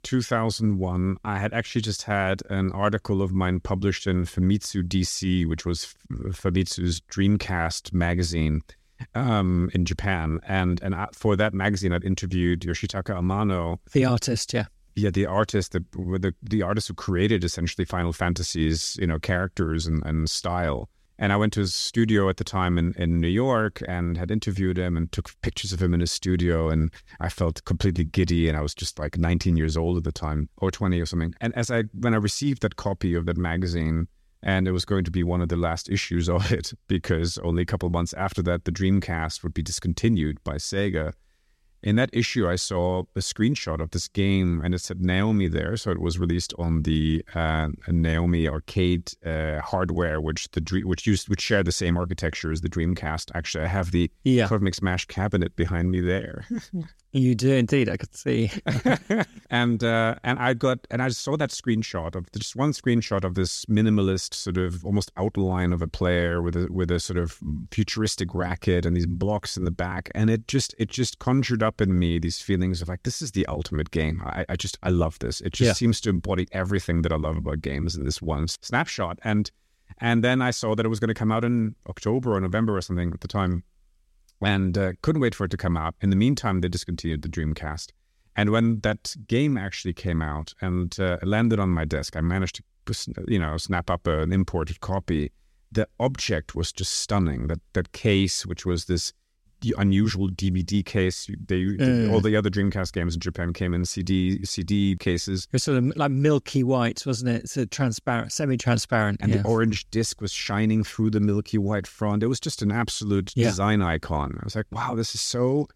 2001. I had actually just had an article of mine published in Famitsu DC, which was F- Famitsu's Dreamcast magazine um, in Japan. and and I, for that magazine I'd interviewed Yoshitaka Amano, the artist yeah. Yeah, the artist that were the, the artist who created essentially Final Fantasies you know characters and, and style and i went to his studio at the time in, in new york and had interviewed him and took pictures of him in his studio and i felt completely giddy and i was just like 19 years old at the time or 20 or something and as i when i received that copy of that magazine and it was going to be one of the last issues of it because only a couple of months after that the dreamcast would be discontinued by sega in that issue, I saw a screenshot of this game, and it said Naomi there, so it was released on the uh, Naomi arcade uh, hardware, which the dream, which used which shared the same architecture as the Dreamcast. Actually, I have the yeah. sort of Mix Smash cabinet behind me there. yeah you do indeed i could see and uh, and i got and i saw that screenshot of just one screenshot of this minimalist sort of almost outline of a player with a with a sort of futuristic racket and these blocks in the back and it just it just conjured up in me these feelings of like this is the ultimate game i, I just i love this it just yeah. seems to embody everything that i love about games in this one snapshot and and then i saw that it was going to come out in october or november or something at the time and uh, couldn't wait for it to come out in the meantime they discontinued the dreamcast and when that game actually came out and uh, landed on my desk i managed to you know snap up an imported copy the object was just stunning that that case which was this the unusual DVD case. They, uh, the, all the other Dreamcast games in Japan came in CD CD cases. It was sort of like milky whites, wasn't it? It's sort a of transparent, semi-transparent, and yeah. the orange disc was shining through the milky white front. It was just an absolute yeah. design icon. I was like, "Wow, this is so